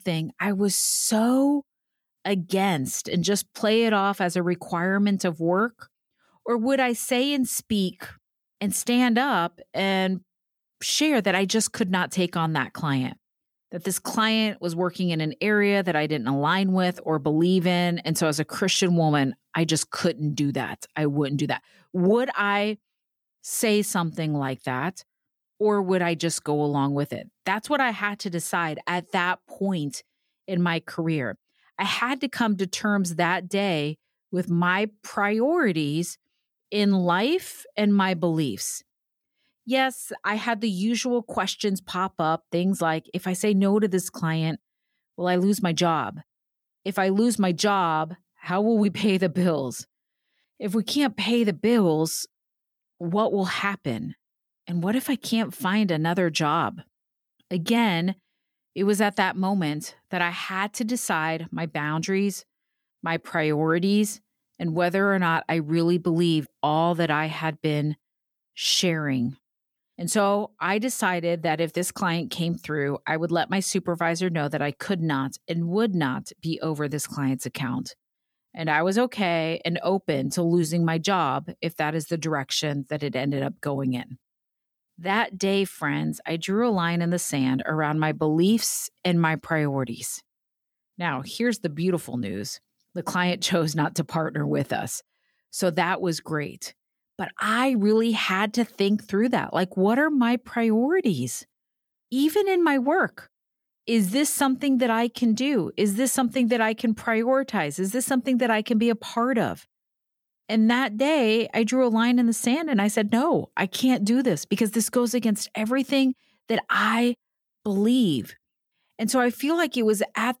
I was so against and just play it off as a requirement of work? Or would I say and speak? And stand up and share that I just could not take on that client, that this client was working in an area that I didn't align with or believe in. And so, as a Christian woman, I just couldn't do that. I wouldn't do that. Would I say something like that or would I just go along with it? That's what I had to decide at that point in my career. I had to come to terms that day with my priorities. In life and my beliefs. Yes, I had the usual questions pop up things like if I say no to this client, will I lose my job? If I lose my job, how will we pay the bills? If we can't pay the bills, what will happen? And what if I can't find another job? Again, it was at that moment that I had to decide my boundaries, my priorities and whether or not i really believed all that i had been sharing and so i decided that if this client came through i would let my supervisor know that i could not and would not be over this client's account. and i was okay and open to losing my job if that is the direction that it ended up going in that day friends i drew a line in the sand around my beliefs and my priorities now here's the beautiful news. The client chose not to partner with us. So that was great. But I really had to think through that. Like, what are my priorities? Even in my work, is this something that I can do? Is this something that I can prioritize? Is this something that I can be a part of? And that day, I drew a line in the sand and I said, no, I can't do this because this goes against everything that I believe. And so I feel like it was at